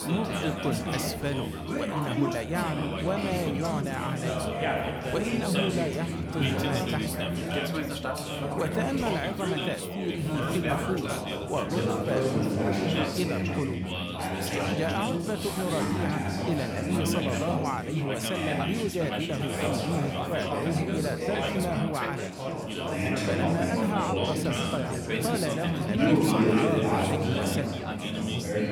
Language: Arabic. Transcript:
مغدق أسفله وإنه لا يعلو وما يعلى عليه وإنه لا يحطم ما تحته وتأمل عظم تأثيره في النفوس ولطف نفوذه إلى القلوب جاء عتبة بن ربيعة إلى النبي صلى الله عليه وسلم ليجادله في دينه ويدعوه إلى ترك ما هو عليه فلما أنهى عرض صفقته قال له النبي صلى الله عليه وسلم